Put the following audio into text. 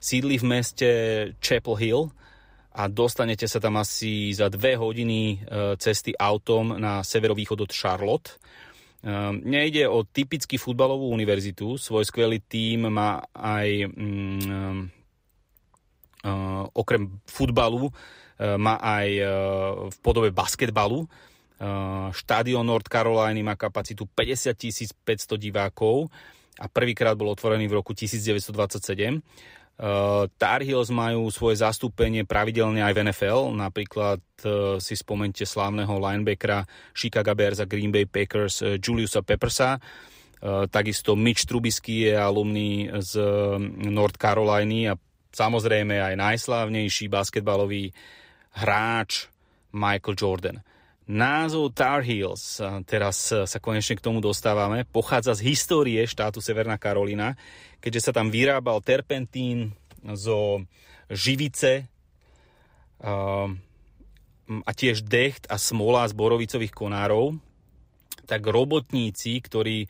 Sídli v meste Chapel Hill, a dostanete sa tam asi za dve hodiny cesty autom na severovýchod od Charlotte. Nejde o typický futbalovú univerzitu, svoj skvelý tím má aj okrem futbalu má aj v podobe basketbalu. Štádio North Carolina má kapacitu 50 500 divákov a prvýkrát bol otvorený v roku 1927. Uh, Tar Heels majú svoje zastúpenie pravidelne aj v NFL, napríklad uh, si spomente slávneho linebackera Chicago Bears a Green Bay Packers uh, Juliusa Peppersa, uh, takisto Mitch Trubisky je alumný z uh, North Caroliny a samozrejme aj najslávnejší basketbalový hráč Michael Jordan. Názov Tar Heels, uh, teraz uh, sa konečne k tomu dostávame, pochádza z histórie štátu Severná Karolina, keďže sa tam vyrábal terpentín, zo živice a tiež decht a smola z borovicových konárov, tak robotníci, ktorí